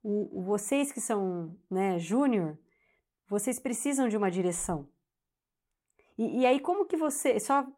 O, o vocês que são né, júnior, vocês precisam de uma direção. E, e aí, como que você? Só